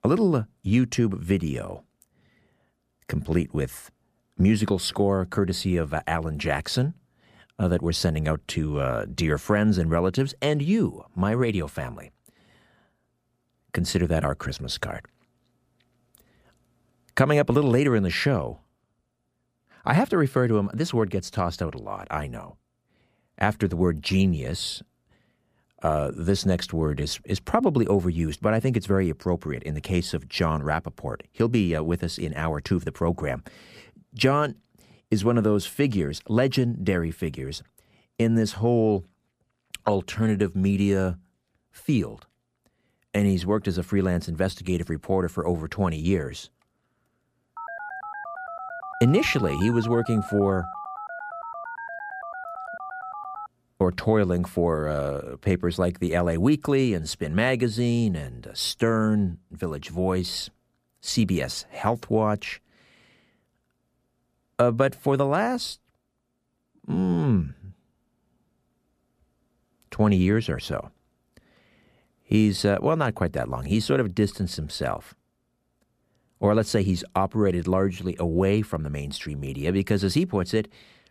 a little uh, YouTube video complete with musical score courtesy of uh, Alan Jackson uh, that we're sending out to uh, dear friends and relatives and you, my radio family. Consider that our Christmas card. Coming up a little later in the show, I have to refer to him. This word gets tossed out a lot, I know. After the word genius, uh, this next word is, is probably overused, but I think it's very appropriate in the case of John Rappaport. He'll be uh, with us in hour two of the program. John is one of those figures, legendary figures, in this whole alternative media field. And he's worked as a freelance investigative reporter for over 20 years. Initially, he was working for or toiling for uh, papers like the LA Weekly and Spin Magazine and uh, Stern, Village Voice, CBS Health Watch. Uh, but for the last mm, 20 years or so, He's, uh, well, not quite that long. He's sort of distanced himself. Or let's say he's operated largely away from the mainstream media because, as he puts it,